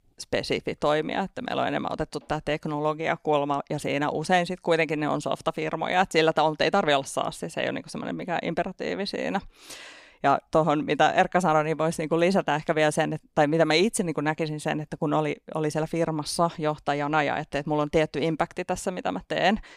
spesifi että meillä on enemmän otettu tämä teknologiakulma, ja siinä usein sitten kuitenkin ne on softafirmoja, että sillä tavalla ei tarvitse olla saassi, se ei ole niin semmoinen mikään imperatiivi siinä. Ja tuohon, mitä Erkka sanoi, niin voisi niin kuin lisätä ehkä vielä sen, että, tai mitä mä itse niin kuin näkisin sen, että kun oli, oli, siellä firmassa johtajana ja että, että mulla on tietty impakti tässä, mitä mä teen,